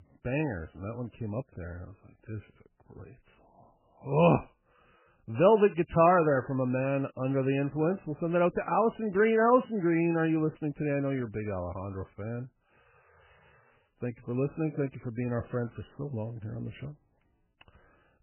bangers and that one came up there and I was like this is a great song oh velvet guitar there from a man under the influence we'll send that out to Allison green Allison Green are you listening today I know you're a big Alejandro fan thank you for listening thank you for being our friend for so long here on the show